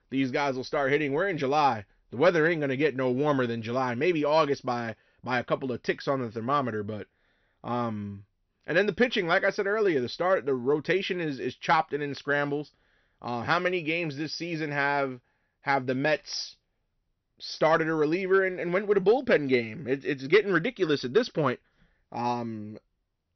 these guys will start hitting." We're in July. The weather ain't gonna get no warmer than July. Maybe August by by a couple of ticks on the thermometer. But, um, and then the pitching, like I said earlier, the start, the rotation is is chopped and in scrambles. Uh, how many games this season have have the Mets started a reliever and, and went with a bullpen game? It, it's getting ridiculous at this point. Um.